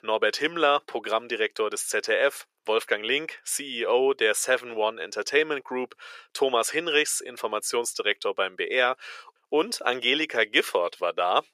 norbert himmler programmdirektor des zdf wolfgang link ceo der seven one entertainment group thomas hinrichs informationsdirektor beim br und angelika gifford war da